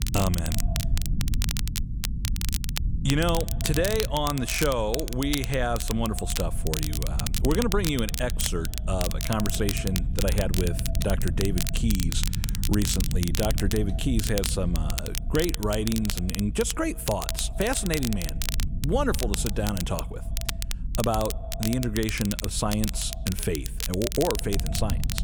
Amen. You know, today on the show, we have some wonderful stuff for you. Um, we're going to bring you an excerpt of a conversation that I had with Dr. David Keyes recently. Dr. David Keyes has some uh, great writings and, and just great thoughts. Fascinating man. Wonderful to sit down and talk with about the integration of science and faith or, or faith and science.